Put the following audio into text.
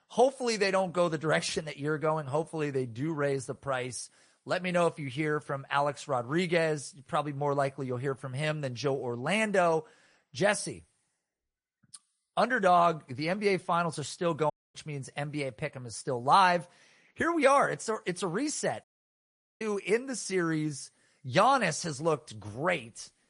hopefully, they don't go the direction that you're going. Hopefully, they do raise the price. Let me know if you hear from Alex Rodriguez. Probably more likely you'll hear from him than Joe Orlando. Jesse, underdog. The NBA finals are still going, which means NBA Pick'em is still live here we are it's a, it's a reset two in the series Giannis has looked great